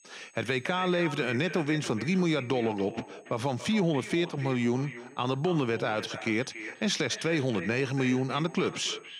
Het WK leverde een netto-winst van 3 miljard dollar op, waarvan 440 miljoen aan de bonden werd uitgekeerd en slechts 209 miljoen aan de clubs.